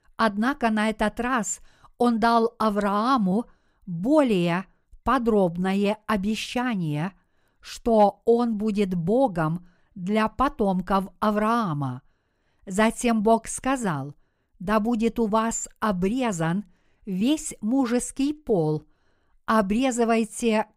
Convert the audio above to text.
Однако на этот раз он дал Аврааму более подробное обещание, что он будет Богом, для потомков Авраама. Затем Бог сказал, да будет у вас обрезан весь мужеский пол, обрезывайте